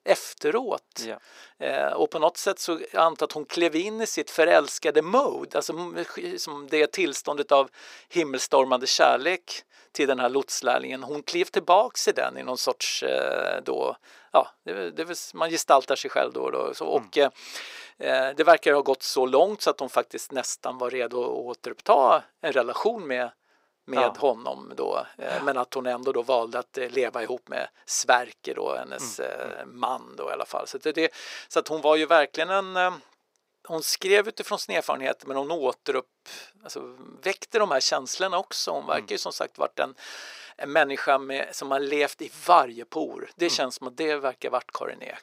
efteråt. Yeah. Eh, och på något sätt så antar att hon klev in i sitt förälskade mod, alltså som det tillståndet av himmelstormande kärlek till den här lotslärlingen. Hon kliv tillbaka i den i någon sorts då, man sig Och Det verkar ha gått så långt så att hon faktiskt nästan var redo att återuppta en relation med, med ja. honom då eh, ja. men att hon ändå då valde att eh, leva ihop med Sverker, då, hennes mm. eh, man. då i alla fall. Så, det, så att hon var ju verkligen en eh, hon skrev utifrån sin erfarenhet men hon återuppväckte alltså, de här känslorna också. Hon verkar mm. ju som sagt varit en, en människa med, som har levt i varje por. Det mm. känns som att det verkar varit Karin